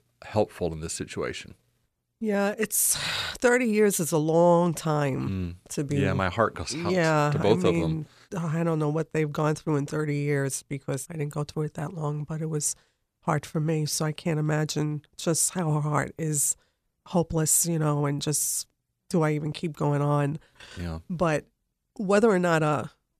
helpful in this situation. Yeah, it's 30 years is a long time to be. Yeah, my heart goes out to both of them. I don't know what they've gone through in 30 years because I didn't go through it that long, but it was hard for me. So I can't imagine just how her heart is hopeless, you know, and just do I even keep going on? Yeah. But whether or not a